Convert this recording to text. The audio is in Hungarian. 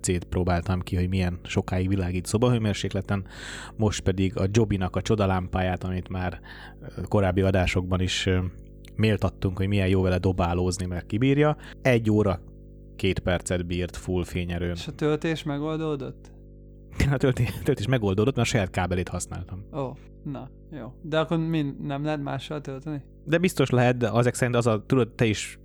6C-t próbáltam ki, hogy milyen sokáig világít szobahőmérsékleten, most pedig a jobinak a csodalámpáját, amit már korábbi adásokban is méltattunk, hogy milyen jó vele dobálózni, mert kibírja, egy óra, két percet bírt full fényerőn. És a töltés megoldódott? a töltés megoldódott, mert a saját kábelét használtam. Ó, oh, na, jó. De akkor mi nem lehet mással tölteni? De biztos lehet, de azek szerint az a, tudod, te is